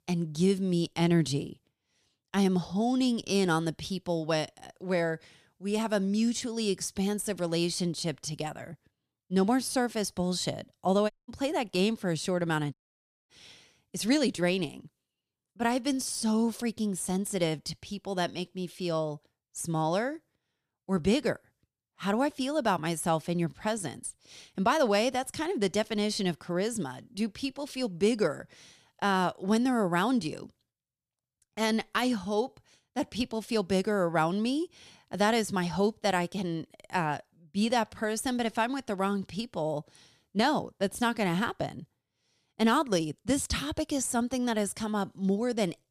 and give me energy. I am honing in on the people where, where we have a mutually expansive relationship together. No more surface bullshit. Although can play that game for a short amount of it's really draining. But I've been so freaking sensitive to people that make me feel smaller or bigger. How do I feel about myself in your presence? And by the way, that's kind of the definition of charisma. Do people feel bigger uh, when they're around you? And I hope that people feel bigger around me. That is my hope that I can uh, be that person. But if I'm with the wrong people, no, that's not gonna happen and oddly this topic is something that has come up more than